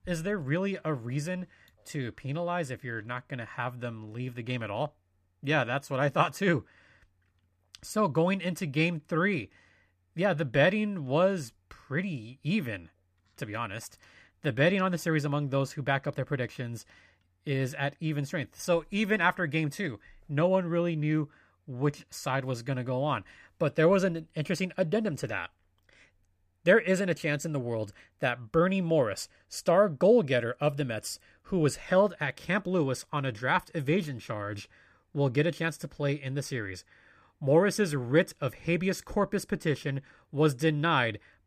is there really a reason to penalize if you're not going to have them leave the game at all? Yeah, that's what I thought too. So going into game 3, yeah, the betting was pretty even to be honest. The betting on the series among those who back up their predictions is at even strength. So even after game 2, no one really knew which side was going to go on. But there was an interesting addendum to that. There isn't a chance in the world that Bernie Morris, star goal getter of the Mets, who was held at Camp Lewis on a draft evasion charge, will get a chance to play in the series. Morris's writ of habeas corpus petition was denied